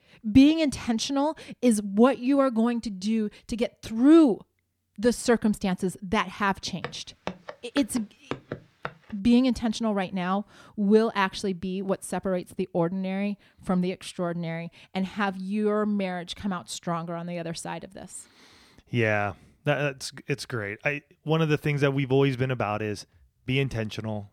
Being intentional is what you are going to do to get through the circumstances that have changed. It's being intentional right now will actually be what separates the ordinary from the extraordinary and have your marriage come out stronger on the other side of this. Yeah, that, that's it's great. I one of the things that we've always been about is be intentional